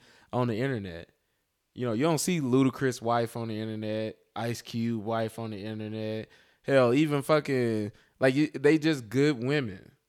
on the internet. You know, you don't see Ludacris wife on the internet, Ice Cube wife on the internet. Hell, even fucking like they just good women,